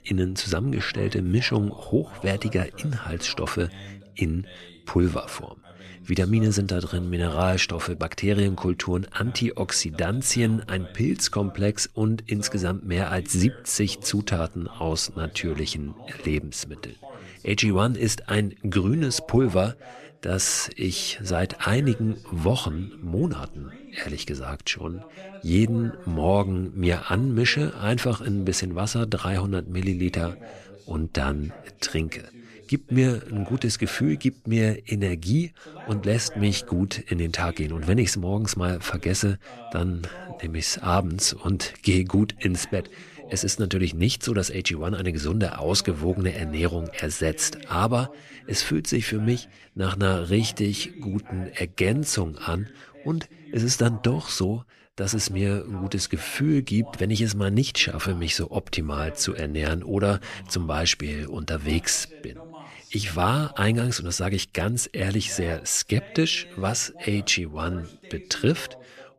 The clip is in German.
zusammengestellte Mischung hochwertiger Inhaltsstoffe in Pulverform. Vitamine sind da drin, Mineralstoffe, Bakterienkulturen, Antioxidantien, ein Pilzkomplex und insgesamt mehr als 70 Zutaten aus natürlichen Lebensmitteln. AG1 ist ein grünes Pulver, das ich seit einigen Wochen, Monaten ehrlich gesagt schon, jeden Morgen mir anmische, einfach in ein bisschen Wasser, dreihundert Milliliter und dann trinke. Gibt mir ein gutes Gefühl, gibt mir Energie und lässt mich gut in den Tag gehen. Und wenn ich es morgens mal vergesse, dann nehme ich es abends und gehe gut ins Bett. Es ist natürlich nicht so, dass AG1 eine gesunde, ausgewogene Ernährung ersetzt, aber es fühlt sich für mich nach einer richtig guten Ergänzung an und es ist dann doch so, dass es mir ein gutes Gefühl gibt, wenn ich es mal nicht schaffe, mich so optimal zu ernähren oder zum Beispiel unterwegs bin. Ich war eingangs, und das sage ich ganz ehrlich, sehr skeptisch, was AG1 betrifft,